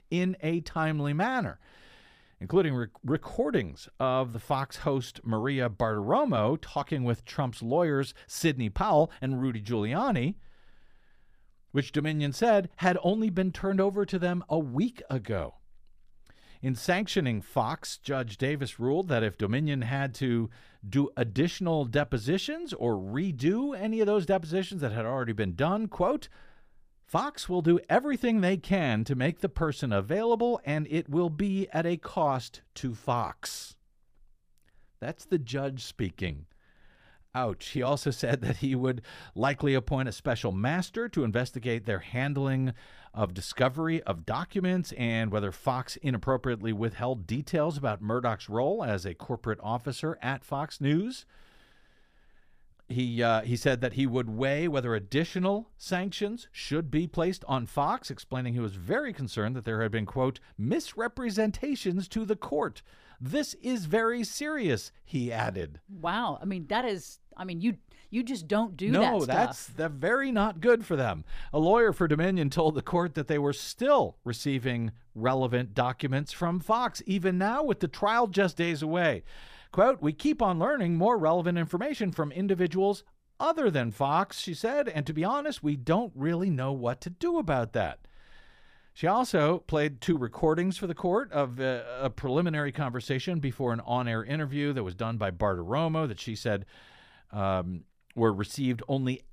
in a timely manner, including re- recordings of the Fox host Maria Bartiromo talking with Trump's lawyers Sidney Powell and Rudy Giuliani which dominion said had only been turned over to them a week ago. In sanctioning Fox, Judge Davis ruled that if dominion had to do additional depositions or redo any of those depositions that had already been done, quote, Fox will do everything they can to make the person available and it will be at a cost to Fox. That's the judge speaking. Ouch. He also said that he would likely appoint a special master to investigate their handling of discovery of documents and whether Fox inappropriately withheld details about Murdoch's role as a corporate officer at Fox News. He uh, he said that he would weigh whether additional sanctions should be placed on Fox, explaining he was very concerned that there had been quote misrepresentations to the court. This is very serious, he added. Wow. I mean that is. I mean, you you just don't do no, that stuff. No, that's the very not good for them. A lawyer for Dominion told the court that they were still receiving relevant documents from Fox, even now with the trial just days away. Quote, We keep on learning more relevant information from individuals other than Fox, she said. And to be honest, we don't really know what to do about that. She also played two recordings for the court of uh, a preliminary conversation before an on air interview that was done by Bartiromo that she said. Um, were received only